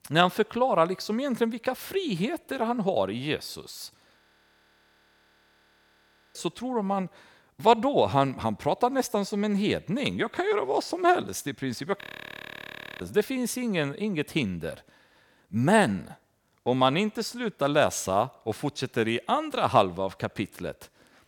När han förklarar liksom egentligen vilka friheter han har i Jesus. kapitlet så tror man, då? Han, han pratar nästan som en hedning. Jag kan göra vad som helst i princip. Jag kan helst. Det finns ingen, inget hinder. Men om man inte slutar läsa och fortsätter i andra halvan av kapitlet,